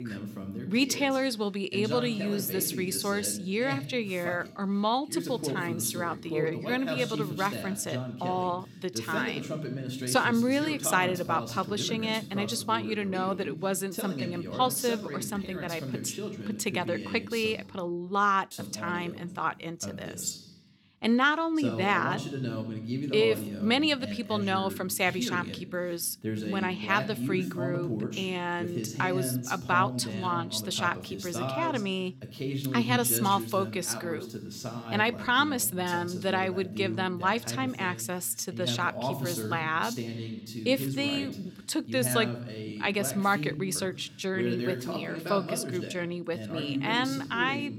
Retailers will be able to use this resource year after year or multiple times throughout the year. You're going to be able to reference it all the time. So, I'm really excited about publishing it. And I just want you to know that it wasn't something impulsive or something that I put, put together quickly. I put a lot of time and thought into this. And not only that, if many of the people know from Savvy Shopkeepers, when I had the free group and I was about to launch the Shopkeepers Academy, I had a small focus group. And I promised them that I would give them lifetime access to the shopkeeper's lab if they took this, like, I guess, market research journey with me or focus group journey with me. And I